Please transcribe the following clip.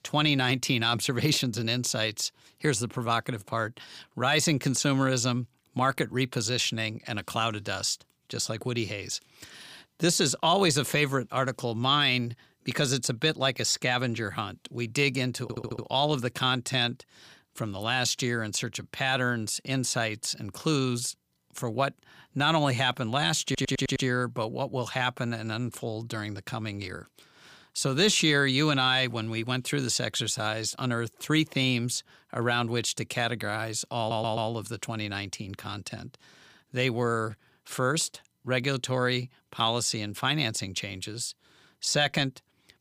2019 Observations and Insights. Here's the provocative part Rising Consumerism, Market Repositioning, and A Cloud of Dust, just like Woody Hayes. This is always a favorite article of mine because it's a bit like a scavenger hunt. We dig into all of the content from the last year in search of patterns, insights, and clues. For what not only happened last year, but what will happen and unfold during the coming year. So, this year, you and I, when we went through this exercise, unearthed three themes around which to categorize all of the 2019 content. They were first, regulatory policy and financing changes, second,